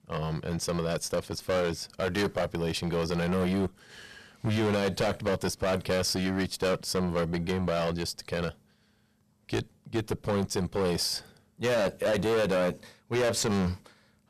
um, and some of that stuff as far as our deer population goes. and i know you, you and i had talked about this podcast, so you reached out to some of our big game biologists to kind of get, get the points in place. yeah, i did. Uh, we have some